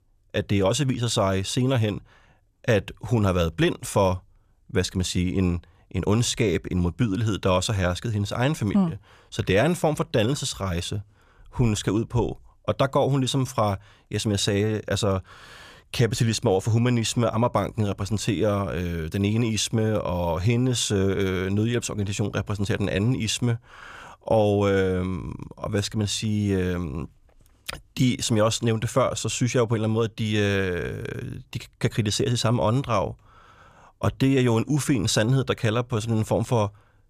at det også viser sig senere hen, at hun har været blind for hvad skal man sige, en, en ondskab, en modbydelighed der også har hersket i hendes egen familie. Mm. Så det er en form for dannelsesrejse, hun skal ud på. Og der går hun ligesom fra, ja, som jeg sagde, altså kapitalisme over for humanisme, Ammerbanken repræsenterer øh, den ene isme, og hendes øh, nødhjælpsorganisation repræsenterer den anden isme. Og, øh, og hvad skal man sige, øh, de, som jeg også nævnte før, så synes jeg jo på en eller anden måde, at de, øh, de kan kritisere det samme åndedrag, og det er jo en ufin sandhed, der kalder på sådan en form for